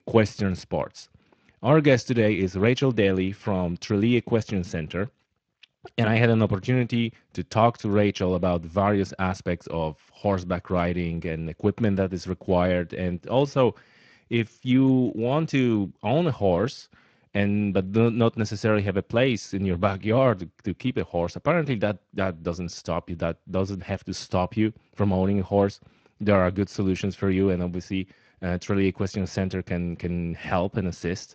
sports. Our guest today is Rachel Daly from Tralie Equestrian Center, and I had an opportunity to talk to Rachel about various aspects of horseback riding and equipment that is required. And also, if you want to own a horse, and but do not necessarily have a place in your backyard to keep a horse, apparently that, that doesn't stop you. That doesn't have to stop you from owning a horse. There are good solutions for you, and obviously, uh, Tralie Equestrian Center can can help and assist.